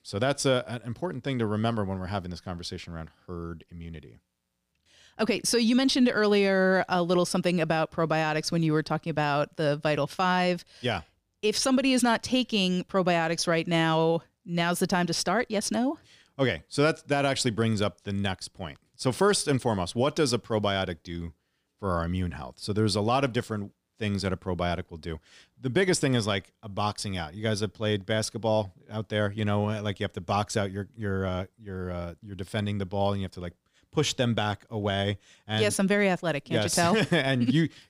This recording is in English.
So that's a an important thing to remember when we're having this conversation around herd immunity. Okay, so you mentioned earlier a little something about probiotics when you were talking about the vital five. Yeah. If somebody is not taking probiotics right now, now's the time to start. Yes, no. Okay, so that's that actually brings up the next point. So first and foremost, what does a probiotic do for our immune health? So there's a lot of different things that a probiotic will do. The biggest thing is like a boxing out. You guys have played basketball out there, you know, like you have to box out your your uh, your uh, you're defending the ball and you have to like push them back away. And yes, I'm very athletic, can't yes. you tell? and you